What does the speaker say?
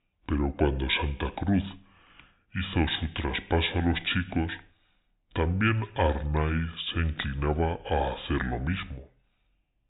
pero cuando Santa Cruz hizo su traspaso a los chicos, también Arnay se inclinaba a hacer lo mismo,